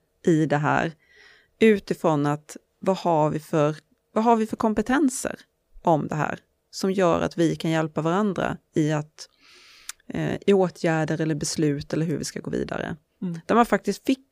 i det här utifrån att vad har vi för, vad har vi för kompetenser om det här som gör att vi kan hjälpa varandra i, att, eh, i åtgärder eller beslut eller hur vi ska gå vidare. Mm. Där man faktiskt fick